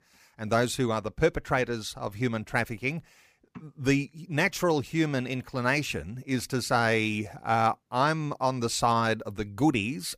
and those who are the perpetrators of human trafficking, the natural human inclination is to say, uh, I'm on the side of the goodies